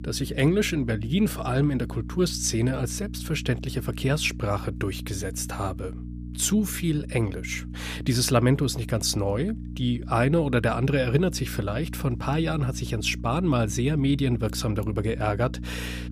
dass sich Englisch in Berlin vor allem in der Kulturszene als selbstverständliche Verkehrssprache durchgesetzt habe. Zu viel Englisch. Dieses Lamento ist nicht ganz neu. Die eine oder der andere erinnert sich vielleicht, vor ein paar Jahren hat sich Jens Spahn mal sehr medienwirksam darüber geärgert,